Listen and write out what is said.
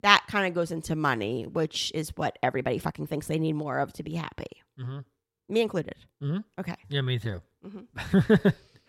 that kind of goes into money, which is what everybody fucking thinks they need more of to be happy. Mm-hmm. Me included. Mm-hmm. Okay. Yeah, me too. Mm-hmm.